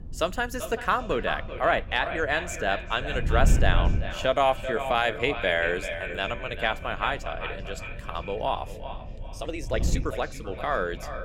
Sometimes it's the combo deck. All right, at your end step, I'm going to dress down, shut off your five hate bears, and then I'm going to cast my high tide and just combo off. Some of these, like, super flexible cards